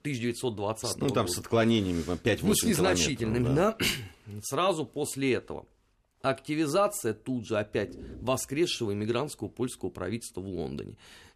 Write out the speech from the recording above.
года. Ну там года. с отклонениями 5-8 Ну с незначительными, ну, да, сразу после этого. Активизация тут же опять воскресшего иммигрантского польского правительства в Лондоне.